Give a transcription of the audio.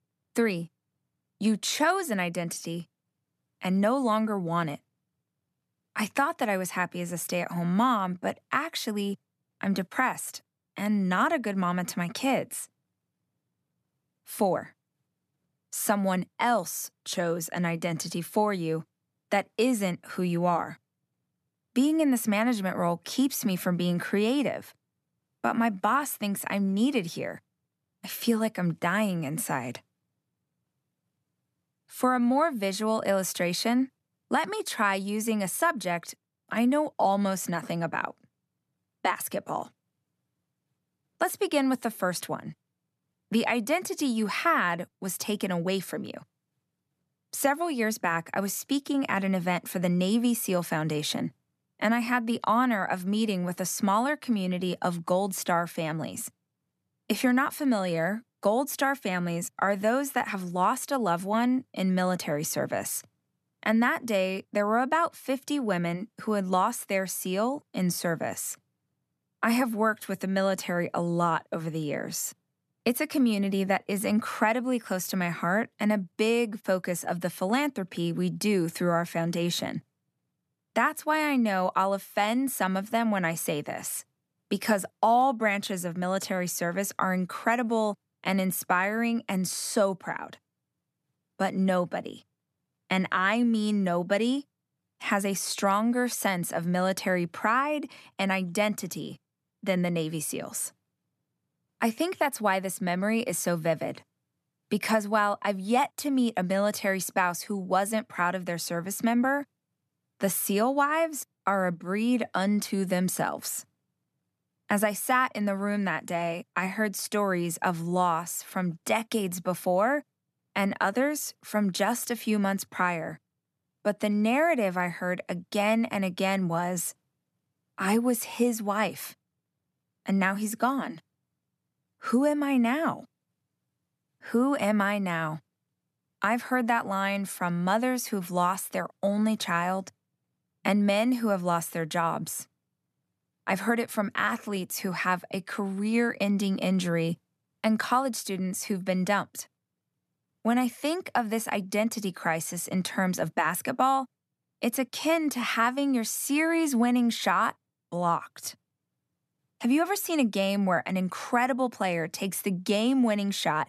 Three, you chose an identity and no longer want it. I thought that I was happy as a stay at home mom, but actually, I'm depressed and not a good mama to my kids. Four, someone else chose an identity for you that isn't who you are. Being in this management role keeps me from being creative, but my boss thinks I'm needed here. I feel like I'm dying inside. For a more visual illustration, let me try using a subject I know almost nothing about basketball. Let's begin with the first one. The identity you had was taken away from you. Several years back, I was speaking at an event for the Navy SEAL Foundation, and I had the honor of meeting with a smaller community of Gold Star families. If you're not familiar, Gold Star families are those that have lost a loved one in military service. And that day, there were about 50 women who had lost their seal in service. I have worked with the military a lot over the years. It's a community that is incredibly close to my heart and a big focus of the philanthropy we do through our foundation. That's why I know I'll offend some of them when I say this, because all branches of military service are incredible and inspiring and so proud. But nobody. And I mean nobody has a stronger sense of military pride and identity than the Navy SEALs. I think that's why this memory is so vivid. Because while I've yet to meet a military spouse who wasn't proud of their service member, the SEAL wives are a breed unto themselves. As I sat in the room that day, I heard stories of loss from decades before. And others from just a few months prior. But the narrative I heard again and again was I was his wife, and now he's gone. Who am I now? Who am I now? I've heard that line from mothers who've lost their only child and men who have lost their jobs. I've heard it from athletes who have a career ending injury and college students who've been dumped. When I think of this identity crisis in terms of basketball, it's akin to having your series winning shot blocked. Have you ever seen a game where an incredible player takes the game winning shot